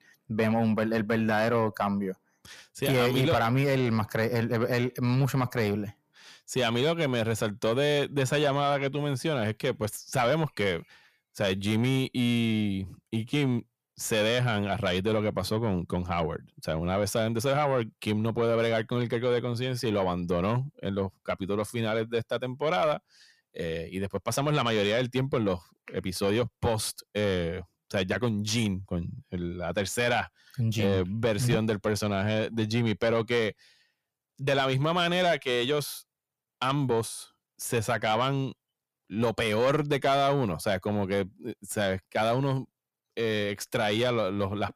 vemos el verdadero cambio. Sí, y él, mí y lo... para mí el es cre... mucho más creíble. Sí, a mí lo que me resaltó de, de esa llamada que tú mencionas es que pues sabemos que o sea, Jimmy y, y Kim se dejan a raíz de lo que pasó con, con Howard. O sea, una vez salen de Howard, Kim no puede bregar con el cargo de conciencia y lo abandonó en los capítulos finales de esta temporada. Eh, y después pasamos la mayoría del tiempo en los episodios post, eh, o sea, ya con Gene, con la tercera con eh, versión mm. del personaje de Jimmy, pero que de la misma manera que ellos ambos se sacaban lo peor de cada uno, o sea, como que o sea, cada uno... Eh, extraía lo, lo, las